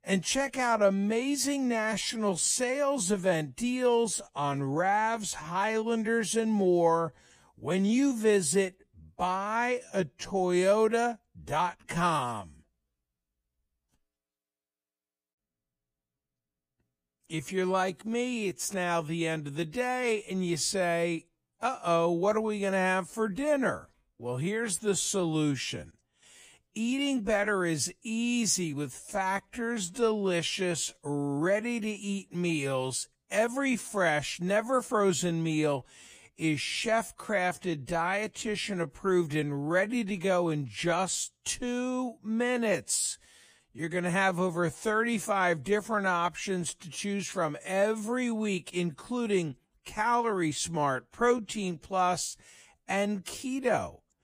and check out amazing national sales event deals on Ravs, Highlanders, and more when you visit buyatoyota.com. If you're like me, it's now the end of the day, and you say, Uh oh, what are we going to have for dinner? Well, here's the solution. Eating better is easy with factors, delicious, ready to eat meals. Every fresh, never frozen meal is chef crafted, dietitian approved, and ready to go in just two minutes. You're going to have over 35 different options to choose from every week, including Calorie Smart, Protein Plus, and Keto.